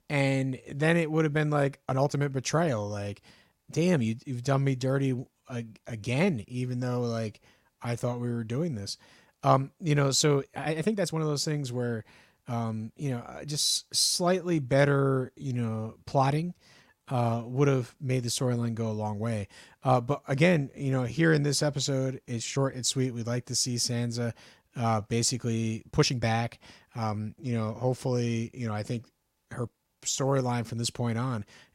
And then it would have been like an ultimate betrayal like, damn, you, you've done me dirty again, even though, like, I thought we were doing this. Um, you know, so I, I think that's one of those things where, um, you know, just slightly better, you know, plotting uh, would have made the storyline go a long way. Uh, but again, you know, here in this episode is short and sweet. We'd like to see Sansa uh, basically pushing back. Um, you know, hopefully, you know, I think her storyline from this point on